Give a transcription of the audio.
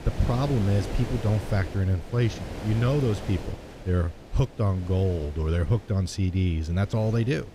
The problem is people don't factor in inflation. You know, those people, they're hooked on gold or they're hooked on CDs and that's all they do.